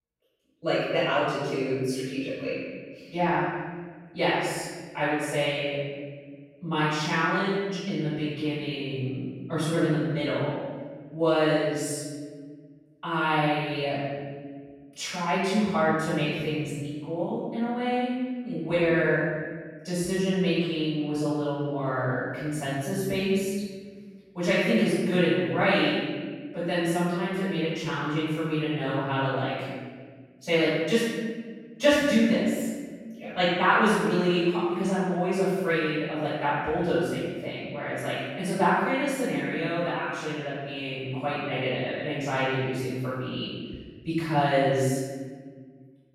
like the altitude strategically. Yeah. Yes i would say my challenge in the beginning or sort of in the middle was i tried too hard to make things equal in a way mm-hmm. where decision making was a little more consensus based which i think is good and right but then sometimes it made it challenging for me to know how to like say like just just do this yeah. Like that was really hard because I'm always afraid of like that bulldozing thing where it's like, and so that created a scenario that actually ended up being quite negative and anxiety-inducing for me. Because